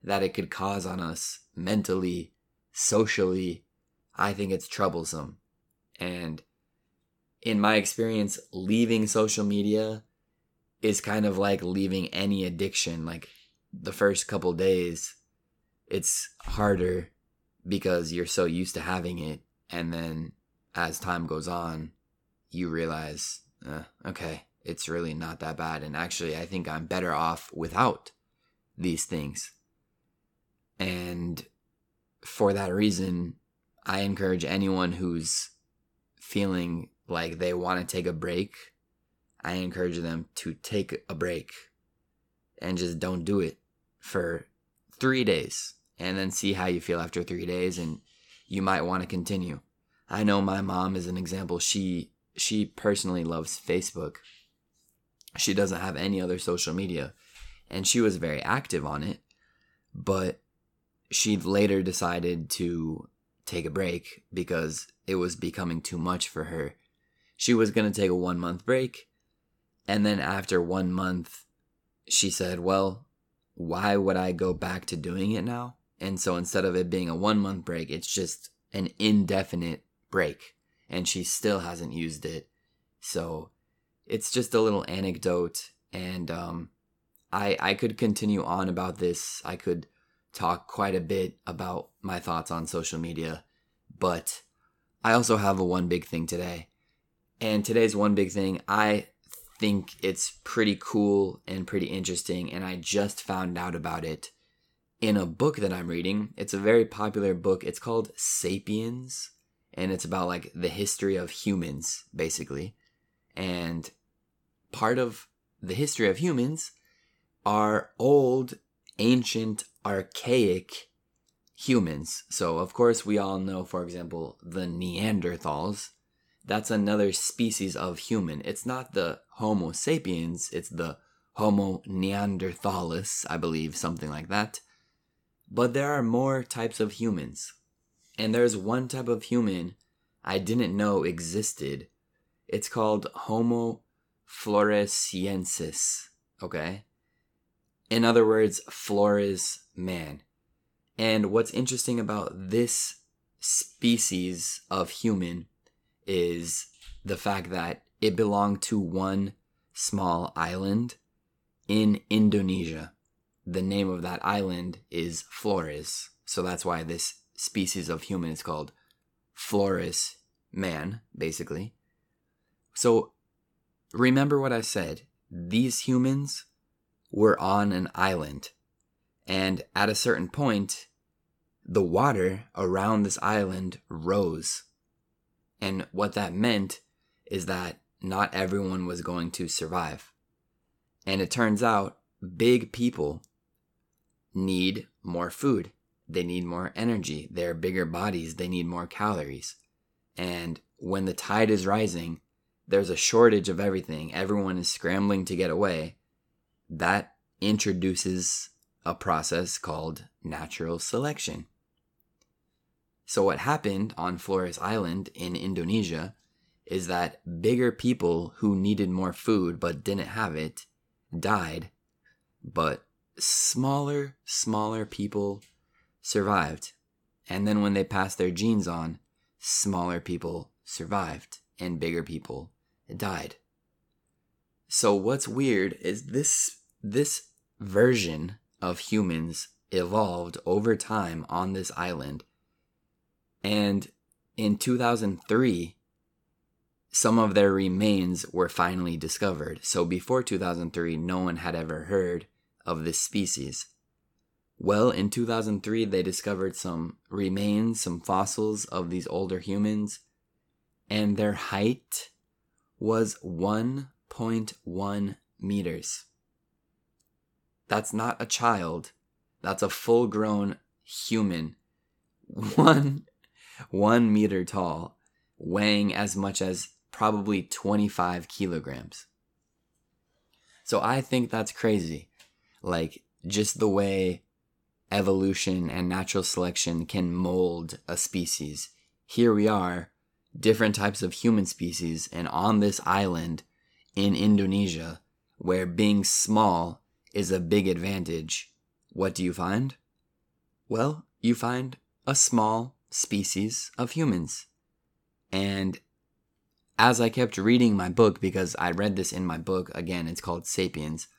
that it could cause on us mentally, socially. I think it's troublesome. And in my experience, leaving social media is kind of like leaving any addiction. Like the first couple of days, it's harder because you're so used to having it. And then as time goes on, you realize, uh, okay, it's really not that bad. And actually, I think I'm better off without these things. And for that reason, I encourage anyone who's, Feeling like they want to take a break, I encourage them to take a break and just don't do it for three days and then see how you feel after three days and you might want to continue. I know my mom is an example. She, she personally loves Facebook. She doesn't have any other social media and she was very active on it, but she later decided to. Take a break because it was becoming too much for her. She was gonna take a one-month break, and then after one month, she said, "Well, why would I go back to doing it now?" And so instead of it being a one-month break, it's just an indefinite break, and she still hasn't used it. So it's just a little anecdote, and um, I I could continue on about this. I could talk quite a bit about my thoughts on social media but i also have a one big thing today and today's one big thing i think it's pretty cool and pretty interesting and i just found out about it in a book that i'm reading it's a very popular book it's called sapiens and it's about like the history of humans basically and part of the history of humans are old ancient archaic Humans. So, of course, we all know, for example, the Neanderthals. That's another species of human. It's not the Homo sapiens, it's the Homo neanderthalus, I believe, something like that. But there are more types of humans. And there's one type of human I didn't know existed. It's called Homo floresiensis. Okay? In other words, flores man. And what's interesting about this species of human is the fact that it belonged to one small island in Indonesia. The name of that island is Flores. So that's why this species of human is called Flores Man, basically. So remember what I said these humans were on an island. And at a certain point, the water around this island rose. And what that meant is that not everyone was going to survive. And it turns out big people need more food. They need more energy. They're bigger bodies. They need more calories. And when the tide is rising, there's a shortage of everything. Everyone is scrambling to get away. That introduces. A process called natural selection. So, what happened on Flores Island in Indonesia is that bigger people who needed more food but didn't have it died, but smaller, smaller people survived. And then, when they passed their genes on, smaller people survived and bigger people died. So, what's weird is this, this version. Of humans evolved over time on this island, and in 2003, some of their remains were finally discovered. So, before 2003, no one had ever heard of this species. Well, in 2003, they discovered some remains, some fossils of these older humans, and their height was 1.1 meters. That's not a child. that's a full-grown human, one, one meter tall, weighing as much as probably 25 kilograms. So I think that's crazy. Like just the way evolution and natural selection can mold a species. Here we are, different types of human species, and on this island in Indonesia, where being small, is a big advantage. What do you find? Well, you find a small species of humans. And as I kept reading my book, because I read this in my book, again, it's called Sapiens.